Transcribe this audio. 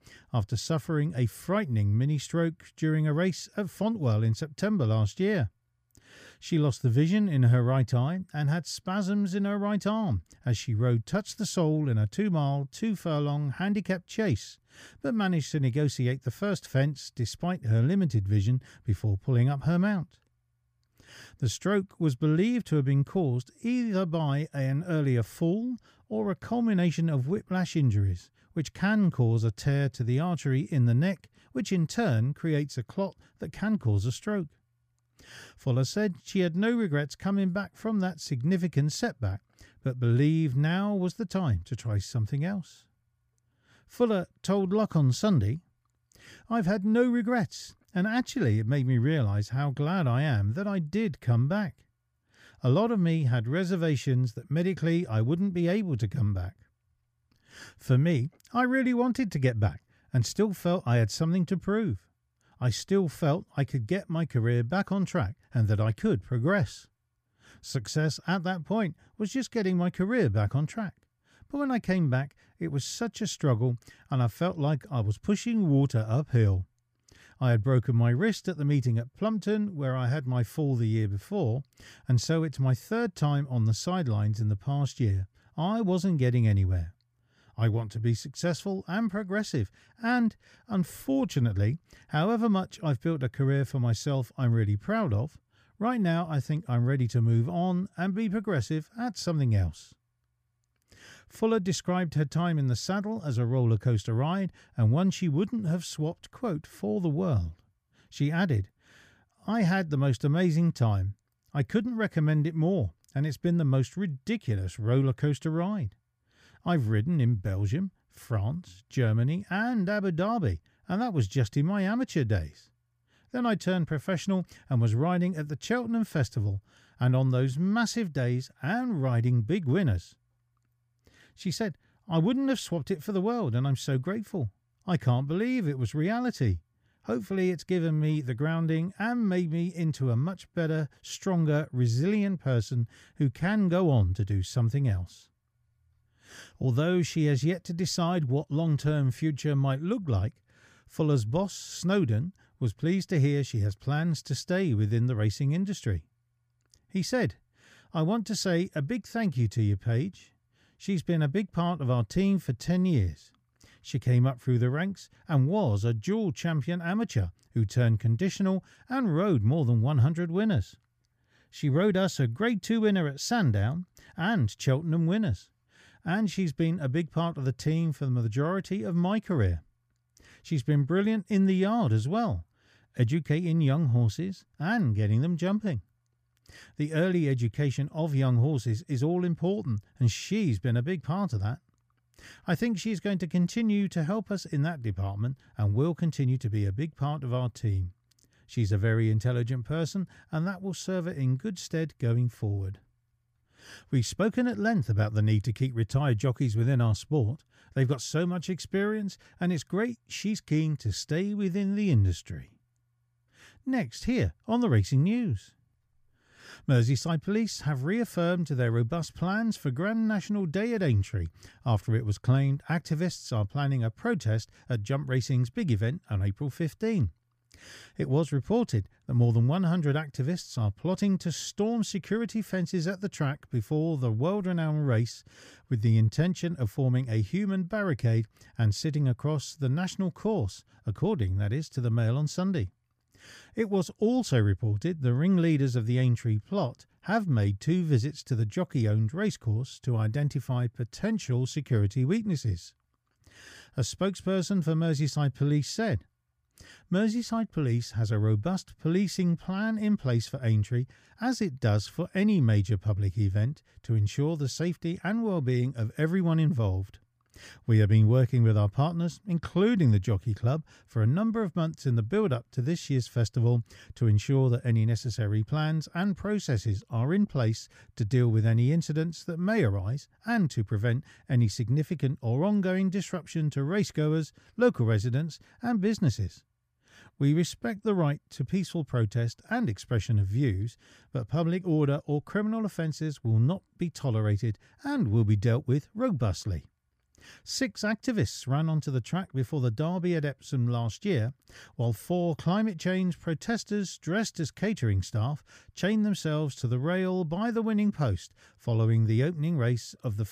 after suffering a frightening mini-stroke during a race at Fontwell in September last year. She lost the vision in her right eye and had spasms in her right arm as she rode Touch the Soul in a two-mile, two-furlong handicapped chase, but managed to negotiate the first fence despite her limited vision before pulling up her mount the stroke was believed to have been caused either by an earlier fall or a culmination of whiplash injuries which can cause a tear to the artery in the neck which in turn creates a clot that can cause a stroke fuller said she had no regrets coming back from that significant setback but believed now was the time to try something else fuller told lock on sunday i've had no regrets. And actually, it made me realize how glad I am that I did come back. A lot of me had reservations that medically I wouldn't be able to come back. For me, I really wanted to get back and still felt I had something to prove. I still felt I could get my career back on track and that I could progress. Success at that point was just getting my career back on track. But when I came back, it was such a struggle and I felt like I was pushing water uphill. I had broken my wrist at the meeting at Plumpton where I had my fall the year before, and so it's my third time on the sidelines in the past year. I wasn't getting anywhere. I want to be successful and progressive, and unfortunately, however much I've built a career for myself I'm really proud of, right now I think I'm ready to move on and be progressive at something else. Fuller described her time in the saddle as a roller coaster ride and one she wouldn't have swapped quote for the world. She added, I had the most amazing time. I couldn't recommend it more and it's been the most ridiculous roller coaster ride. I've ridden in Belgium, France, Germany and Abu Dhabi and that was just in my amateur days. Then I turned professional and was riding at the Cheltenham Festival and on those massive days and riding big winners. She said, I wouldn't have swapped it for the world, and I'm so grateful. I can't believe it was reality. Hopefully it's given me the grounding and made me into a much better, stronger, resilient person who can go on to do something else. Although she has yet to decide what long term future might look like, Fuller's boss, Snowden, was pleased to hear she has plans to stay within the racing industry. He said, I want to say a big thank you to you, Paige. She's been a big part of our team for 10 years. She came up through the ranks and was a dual champion amateur who turned conditional and rode more than 100 winners. She rode us a Grade 2 winner at Sandown and Cheltenham winners, and she's been a big part of the team for the majority of my career. She's been brilliant in the yard as well, educating young horses and getting them jumping. The early education of young horses is all important and she's been a big part of that. I think she's going to continue to help us in that department and will continue to be a big part of our team. She's a very intelligent person and that will serve her in good stead going forward. We've spoken at length about the need to keep retired jockeys within our sport. They've got so much experience and it's great she's keen to stay within the industry. Next here on the racing news. Merseyside police have reaffirmed their robust plans for Grand National Day at Aintree after it was claimed activists are planning a protest at Jump Racing's big event on April 15. It was reported that more than 100 activists are plotting to storm security fences at the track before the world-renowned race with the intention of forming a human barricade and sitting across the national course, according, that is, to the mail on Sunday. It was also reported the ringleaders of the Aintree plot have made two visits to the jockey-owned racecourse to identify potential security weaknesses. A spokesperson for Merseyside Police said, Merseyside Police has a robust policing plan in place for Aintree as it does for any major public event to ensure the safety and well-being of everyone involved. We have been working with our partners, including the Jockey Club, for a number of months in the build-up to this year's festival to ensure that any necessary plans and processes are in place to deal with any incidents that may arise and to prevent any significant or ongoing disruption to racegoers, local residents, and businesses. We respect the right to peaceful protest and expression of views, but public order or criminal offenses will not be tolerated and will be dealt with robustly. Six activists ran onto the track before the derby at Epsom last year, while four climate change protesters dressed as catering staff chained themselves to the rail by the winning post following the opening race of the